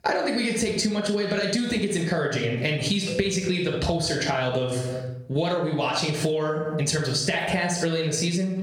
I don't think we could take too much away, but I do think it's encouraging. And and he's basically the poster child of what are we watching for in terms of stat cast early in the season.